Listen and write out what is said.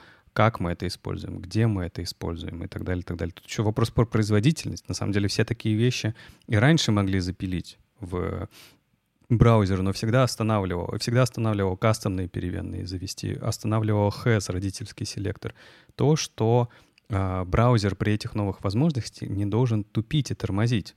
как мы это используем, где мы это используем и так далее, и так далее. Тут еще вопрос про производительность. На самом деле все такие вещи и раньше могли запилить в браузер, но всегда останавливал, всегда останавливал, кастомные перевенные завести, останавливал, хэс, родительский селектор, то, что э, браузер при этих новых возможностях не должен тупить и тормозить.